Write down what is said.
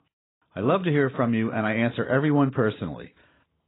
I love to hear from you, and I answer everyone personally.